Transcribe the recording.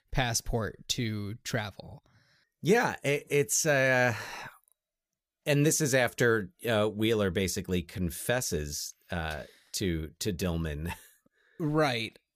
passport to travel. Yeah. It, it's, uh, and this is after uh Wheeler basically confesses uh to to Dillman right